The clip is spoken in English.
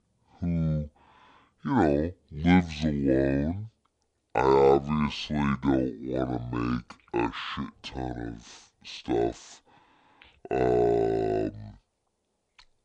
who, you know, lives alone. I obviously don't want to make a shit ton of stuff. Um,